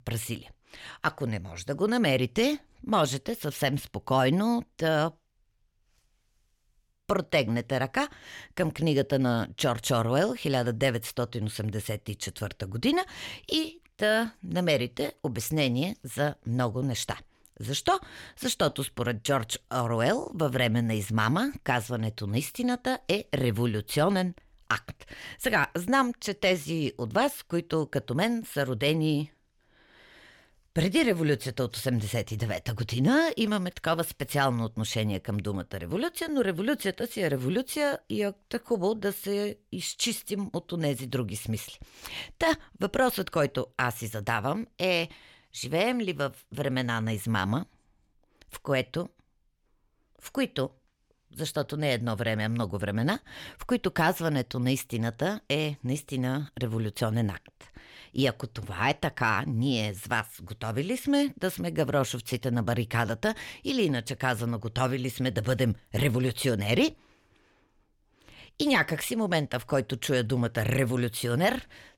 Бразилия. Ако не може да го намерите, можете съвсем спокойно да протегнете ръка към книгата на Джордж Оруел 1984 година и да намерите обяснение за много неща. Защо? Защото според Джордж Оруел, във време на измама, казването на истината е революционен акт. Сега, знам, че тези от вас, които като мен са родени... Преди революцията от 1989 година имаме такова специално отношение към думата революция, но революцията си е революция и е такова да се изчистим от тези други смисли. Та, въпросът, който аз си задавам е живеем ли в времена на измама, в което... в които защото не е едно време, а много времена, в които казването на истината е наистина революционен акт. И ако това е така, ние с вас готови ли сме да сме гаврошовците на барикадата или иначе казано готови ли сме да бъдем революционери? И някакси момента, в който чуя думата революционер,